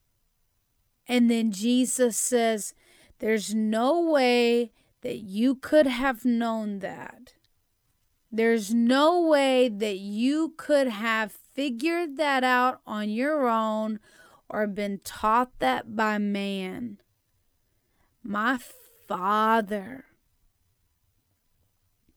And then Jesus says, There's no way that you could have known that. There's no way that you could have figured that out on your own or been taught that by man. My father,